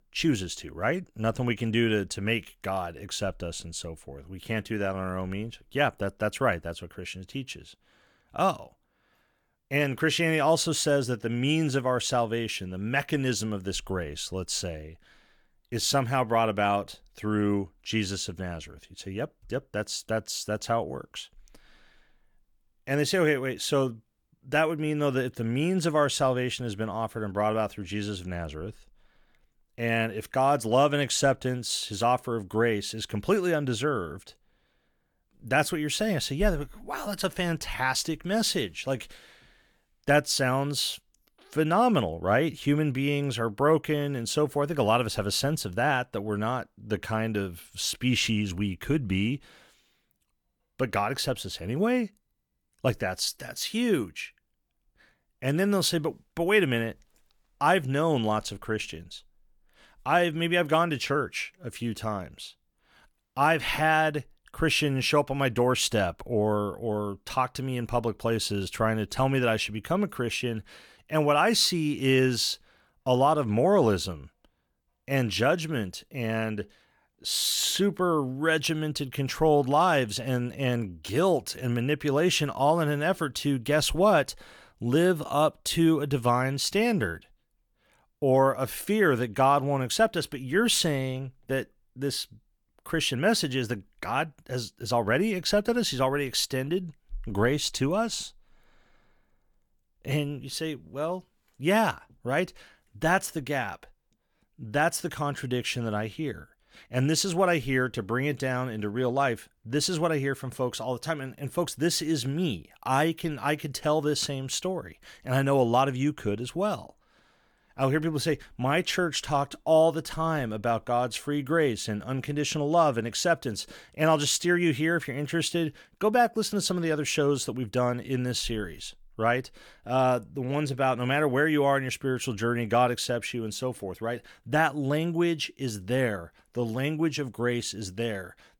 chooses to, right? Nothing we can do to to make God accept us, and so forth. We can't do that on our own means. Yeah, that that's right. That's what Christianity teaches. Oh, and Christianity also says that the means of our salvation, the mechanism of this grace, let's say." Is somehow brought about through Jesus of Nazareth. You would say, "Yep, yep, that's that's that's how it works." And they say, "Okay, wait. So that would mean though that if the means of our salvation has been offered and brought about through Jesus of Nazareth, and if God's love and acceptance, His offer of grace, is completely undeserved, that's what you're saying." I say, "Yeah, like, wow, that's a fantastic message. Like that sounds." phenomenal, right? Human beings are broken and so forth. I think a lot of us have a sense of that that we're not the kind of species we could be. But God accepts us anyway. Like that's that's huge. And then they'll say but but wait a minute. I've known lots of Christians. I've maybe I've gone to church a few times. I've had christian show up on my doorstep or or talk to me in public places trying to tell me that i should become a christian and what i see is a lot of moralism and judgment and super regimented controlled lives and and guilt and manipulation all in an effort to guess what live up to a divine standard or a fear that god won't accept us but you're saying that this christian message is that god has, has already accepted us he's already extended grace to us and you say well yeah right that's the gap that's the contradiction that i hear and this is what i hear to bring it down into real life this is what i hear from folks all the time and, and folks this is me i can i could tell this same story and i know a lot of you could as well I'll hear people say, My church talked all the time about God's free grace and unconditional love and acceptance. And I'll just steer you here if you're interested. Go back, listen to some of the other shows that we've done in this series, right? Uh, the ones about no matter where you are in your spiritual journey, God accepts you and so forth, right? That language is there. The language of grace is there.